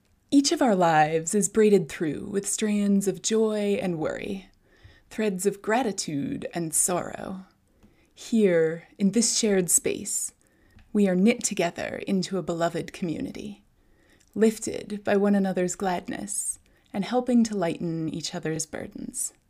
Each of our lives is braided through with strands of joy and worry, threads of gratitude and sorrow. Here, in this shared space, we are knit together into a beloved community, lifted by one another's gladness and helping to lighten each other's burdens.